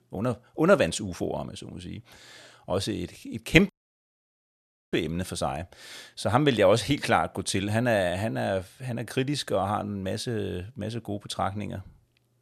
under, undervandsufor, om jeg så må sige. Også et, et kæmpe emne for sig. Så ham vil jeg også helt klart gå til. Han er, han er, han er kritisk og har en masse, masse gode betragtninger.